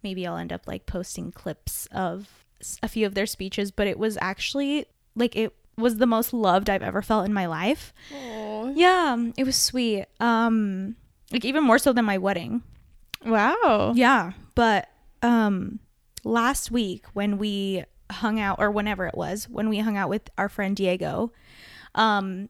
maybe I'll end up like posting clips of a few of their speeches, but it was actually like it was the most loved i've ever felt in my life Aww. yeah it was sweet um like even more so than my wedding wow yeah but um last week when we hung out or whenever it was when we hung out with our friend diego um,